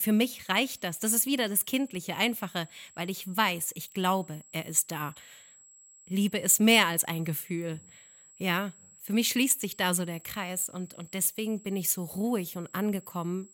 für mich reicht das das ist wieder das kindliche Einfache weil ich weiß ich glaube er ist da Liebe ist mehr als ein Gefühl ja für mich schließt sich da so der Kreis und, und deswegen bin ich so ruhig und angekommen